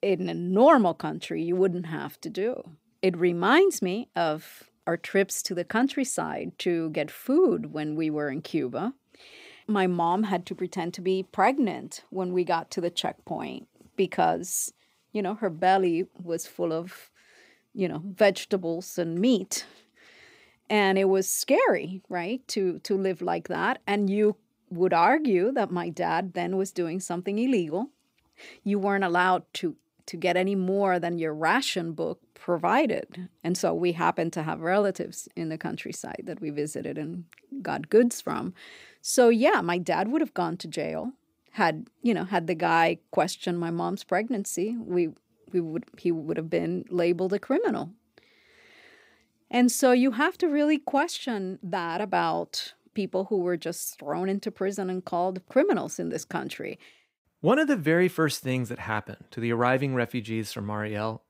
in a normal country you wouldn't have to do. It reminds me of our trips to the countryside to get food when we were in Cuba. My mom had to pretend to be pregnant when we got to the checkpoint because you know her belly was full of you know vegetables and meat and it was scary right to to live like that and you would argue that my dad then was doing something illegal you weren't allowed to to get any more than your ration book provided and so we happened to have relatives in the countryside that we visited and got goods from so yeah my dad would have gone to jail had you know, had the guy questioned my mom's pregnancy, we we would he would have been labeled a criminal. And so you have to really question that about people who were just thrown into prison and called criminals in this country. One of the very first things that happened to the arriving refugees from Marielle